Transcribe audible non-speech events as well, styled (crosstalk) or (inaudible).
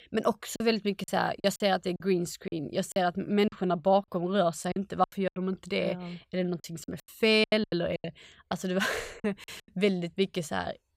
Men också väldigt mycket såhär, jag ser att det är green screen. Jag ser att människorna bakom rör sig inte, varför gör de inte det? Ja. Är det någonting som är fel eller är det... Alltså det var (laughs) väldigt mycket så här